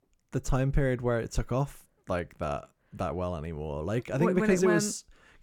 the time period where it took off like that that well anymore. Like I think because it went... was